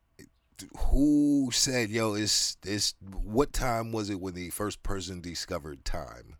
who said, yo, is this? What time was it when the first person discovered time,